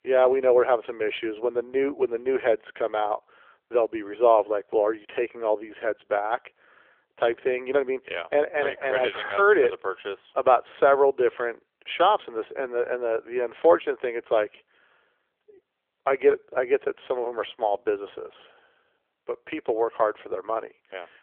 yeah we know we're having some issues when the new when the new heads come out they'll be resolved like well are you taking all these heads back type thing you know what i mean yeah. and and and, and i've heard us for the purchase? it about several different shops in this and the and the the unfortunate thing it's like I get I get that some of them are small businesses, but people work hard for their money. Yeah,